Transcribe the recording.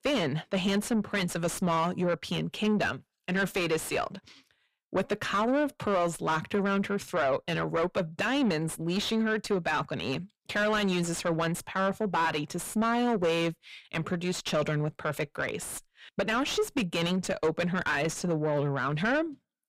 Finn, the handsome prince of a small European kingdom, and her fate is sealed. With the collar of pearls locked around her throat and a rope of diamonds leashing her to a balcony, Caroline uses her once powerful body to smile, wave, and produce children with perfect grace. But now she's beginning to open her eyes to the world around her.